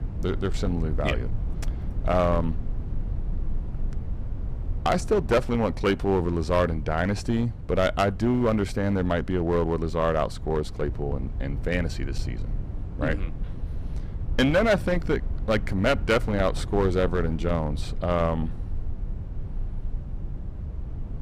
They're, they're similarly valued. Yeah. Um, I still definitely want Claypool over Lazard in Dynasty, but I, I do understand there might be a world where Lazard outscores Claypool and in, in fantasy this season, right? Mm-hmm. And then I think that like Kmet definitely outscores Everett and Jones. Um,